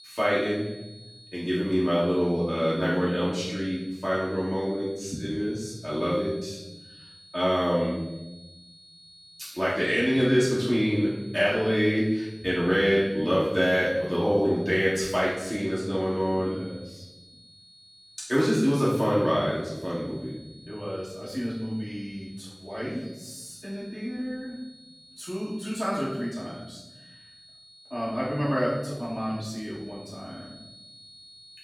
fighting. And giving me my little uh, Nightmare on Elm Street final girl moments in this, I love it. Um, Like the ending of this between Adelaide and Red, love that. Or the whole little dance fight scene that's going on. It was just it was a fun ride. It was a fun movie. It was. I've seen this movie twice in the theater, two two times or three times. Um, I remember I took my mom to see it one time.